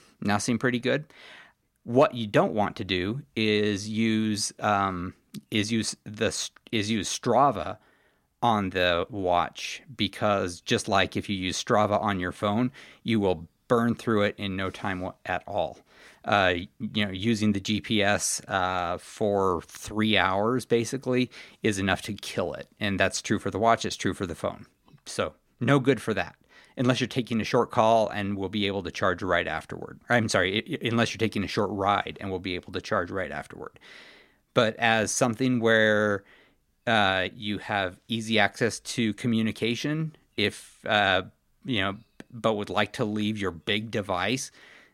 now seem pretty good. What you don't want to do is use um, is use the is use Strava. On the watch because just like if you use Strava on your phone, you will burn through it in no time at all. Uh, you know using the GPS uh, for three hours basically is enough to kill it and that's true for the watch it's true for the phone. So no good for that unless you're taking a short call and we'll be able to charge right afterward I'm sorry it, unless you're taking a short ride and we'll be able to charge right afterward. but as something where, uh, you have easy access to communication if uh, you know but would like to leave your big device